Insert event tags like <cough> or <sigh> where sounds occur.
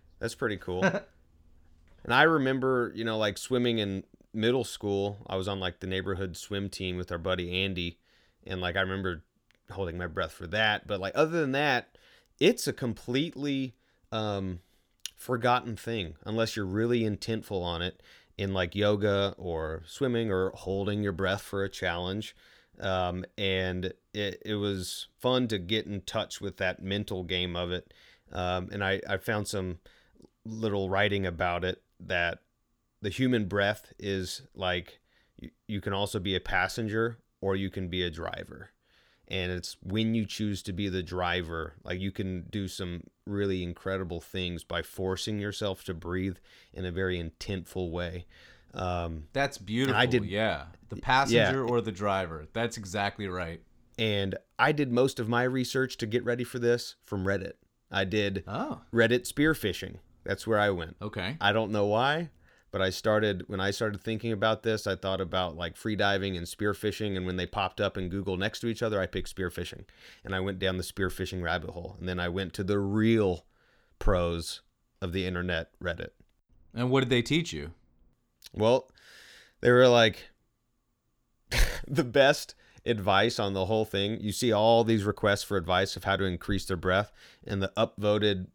That's pretty cool. <laughs> and I remember, you know, like swimming in middle school. I was on like the neighborhood swim team with our buddy Andy. And like I remember holding my breath for that. But like other than that, it's a completely. Um, Forgotten thing, unless you're really intentful on it in like yoga or swimming or holding your breath for a challenge. Um, and it, it was fun to get in touch with that mental game of it. Um, and I, I found some little writing about it that the human breath is like you, you can also be a passenger or you can be a driver. And it's when you choose to be the driver. Like you can do some really incredible things by forcing yourself to breathe in a very intentful way. Um, That's beautiful. I did, yeah. The passenger yeah. or the driver. That's exactly right. And I did most of my research to get ready for this from Reddit. I did oh. Reddit spearfishing. That's where I went. Okay. I don't know why. But I started, when I started thinking about this, I thought about like free diving and spearfishing. And when they popped up in Google next to each other, I picked spearfishing. And I went down the spearfishing rabbit hole. And then I went to the real pros of the internet, Reddit. And what did they teach you? Well, they were like <laughs> the best advice on the whole thing. You see all these requests for advice of how to increase their breath. And the upvoted